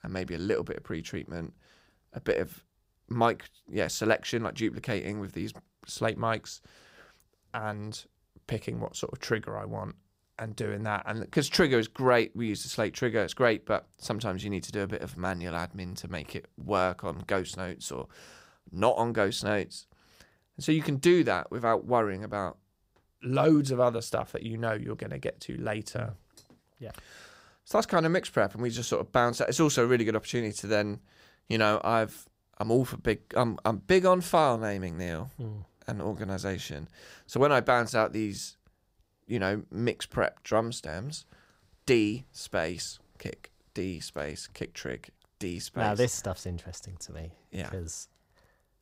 and maybe a little bit of pre-treatment a bit of mic yeah selection like duplicating with these slate mics and picking what sort of trigger i want and doing that and cause trigger is great. We use the slate trigger, it's great, but sometimes you need to do a bit of manual admin to make it work on ghost notes or not on ghost notes. And so you can do that without worrying about loads of other stuff that you know you're gonna get to later. Yeah. So that's kind of mixed prep. And we just sort of bounce out it's also a really good opportunity to then, you know, I've I'm all for big I'm I'm big on file naming, Neil mm. and organization. So when I bounce out these you know, mix prep drum stems, D space kick, D space kick trick, D space. Now, this stuff's interesting to me. Yeah. Because